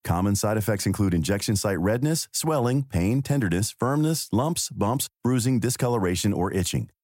Common side effects include injection site redness, swelling, pain, tenderness, firmness, lumps, bumps, bruising, discoloration or itching.